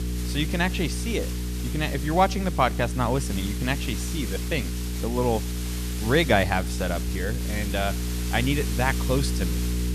So you can actually see it. You can if you're watching the podcast, not listening. You can actually see the thing, the little rig I have set up here. And uh, I need it that close to me.